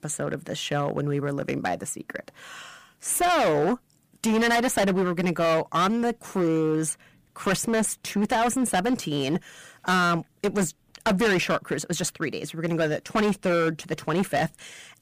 of the show when we were living by the secret so dean and i decided we were going to go on the cruise christmas 2017 um, it was a very short cruise it was just three days we were going to go the 23rd to the 25th